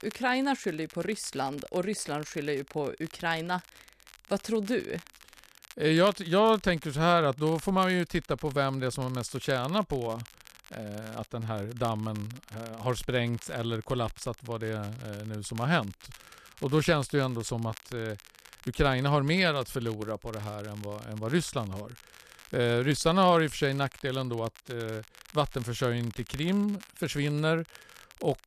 Ukraina skyller ju på Ryssland och Ryssland skyller ju på Ukraina. Vad tror du? Jag, jag tänker så här att då får man ju titta på vem det är som har mest att tjäna på att den här dammen har sprängts eller kollapsat, vad det är nu som har hänt. Och Då känns det ju ändå som att Ukraina har mer att förlora på det här än vad, än vad Ryssland har. Ryssarna har i och för sig nackdelen då att vattenförsörjningen till Krim försvinner